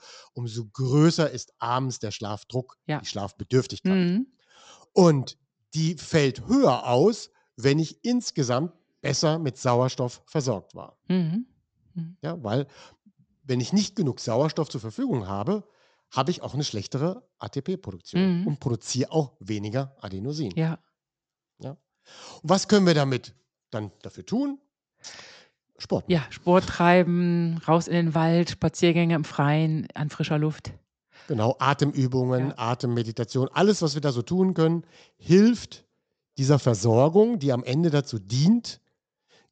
umso größer ist abends der Schlafdruck, ja. die Schlafbedürftigkeit mhm. und die fällt höher aus, wenn ich insgesamt besser mit Sauerstoff versorgt war. Mhm. Ja, weil wenn ich nicht genug sauerstoff zur verfügung habe, habe ich auch eine schlechtere atp-produktion mhm. und produziere auch weniger adenosin. ja, ja. Und was können wir damit dann dafür tun? sport, ja, sport treiben, raus in den wald, spaziergänge im freien, an frischer luft. genau atemübungen, ja. atemmeditation, alles, was wir da so tun können, hilft dieser versorgung, die am ende dazu dient,